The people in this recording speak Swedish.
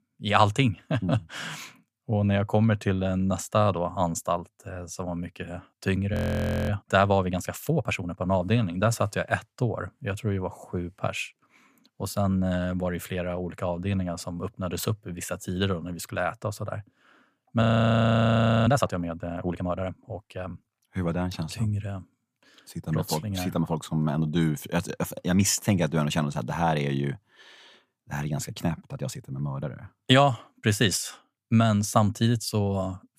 i allting. Mm. och när jag kommer till nästa då, anstalt, som var mycket tyngre, där var vi ganska få personer på en avdelning. Där satt jag ett år. Jag tror det var sju pers. Och sen eh, var det flera olika avdelningar som öppnades upp i vissa tider, då när vi skulle äta och så där. Men där satt jag med eh, olika mördare. Och, eh, Hur var den känslan? Tyngre. Sitta med, med folk, sitta med folk som ändå du... Jag, jag misstänker att du ändå känner att det här är ju det här är ganska knäppt, att jag sitter med mördare. Ja, precis. Men samtidigt så